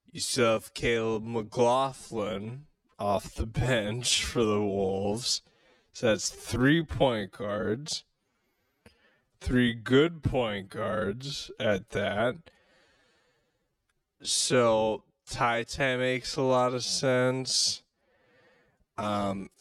you still have Caleb McLaughlin off the bench for the Wolves. So that's three point guards. Three good point guards at that. So tie tie makes a lot of sense. Um,